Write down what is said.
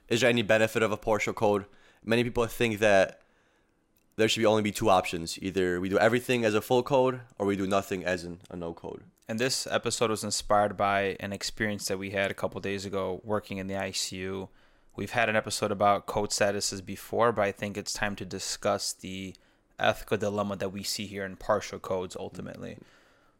is there any benefit of a partial code many people think that there should be only be two options either we do everything as a full code or we do nothing as in a no code and this episode was inspired by an experience that we had a couple of days ago working in the icu we've had an episode about code statuses before but i think it's time to discuss the ethical dilemma that we see here in partial codes ultimately